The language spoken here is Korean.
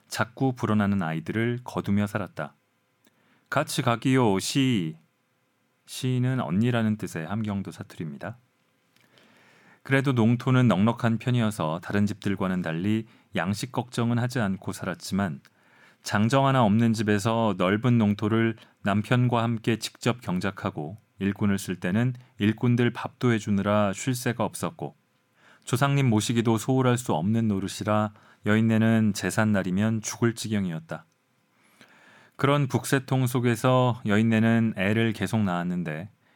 자꾸 불어나는 아이들을 거두며 살았다. 같이 가기요 시. 시는 언니라는 뜻의 함경도 사투리입니다. 그래도 농토는 넉넉한 편이어서 다른 집들과는 달리 양식 걱정은 하지 않고 살았지만 장정 하나 없는 집에서 넓은 농토를 남편과 함께 직접 경작하고 일꾼을 쓸 때는 일꾼들 밥도 해 주느라 쉴 새가 없었고 조상님 모시기도 소홀할 수 없는 노릇이라 여인네는 재산날이면 죽을 지경이었다. 그런 북새통 속에서 여인네는 애를 계속 낳았는데